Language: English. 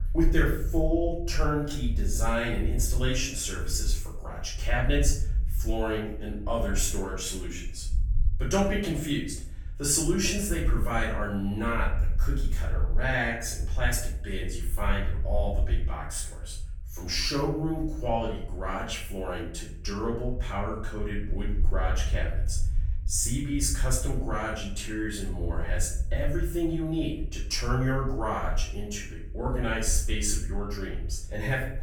with their full turnkey design and installation services for garage cabinets, flooring, and other storage solutions. But don't be confused the solutions they provide are not the cookie cutter racks and plastic bins you find at all the big box stores. From showroom quality garage flooring to durable powder coated wood garage cabinets, CB's Custom Garage Interiors and more has everything you need to turn your garage into the organized space of your dreams and have